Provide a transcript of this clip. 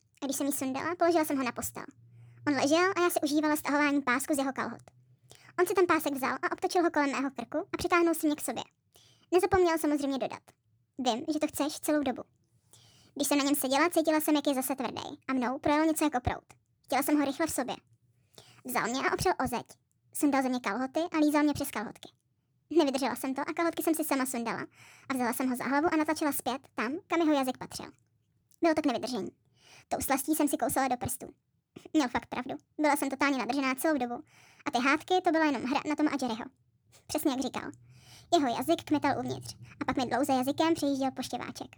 A když jsem ji sundala, položila jsem ho na postel. On ležel a já si užívala stahování pásku z jeho kalhot. On si tam pásek vzal a obtočil ho kolem mého krku a přitáhnul si mě k sobě. Nezapomněl samozřejmě dodat. Vím, že to chceš celou dobu. Když jsem na něm seděla, cítila jsem, jak je zase tvrdý a mnou projel něco jako prout. Chtěla jsem ho rychle v sobě. Vzal mě a opřel o zeď. Sundal ze mě kalhoty a lízal mě přes kalhotky. Nevydržela jsem to a kalhotky jsem si sama sundala a vzala jsem ho za hlavu a natlačila zpět tam, kam jeho jazyk patřil. Bylo to k nevydržení. Tou slastí jsem si kousala do prstů. Měl fakt pravdu. Byla jsem totálně nadržená celou dobu. A ty hádky to byla jenom hra na tom a Jerryho. Přesně jak říkal. Jeho jazyk kmetal uvnitř. A pak mi dlouze jazykem přejížděl poštěváček.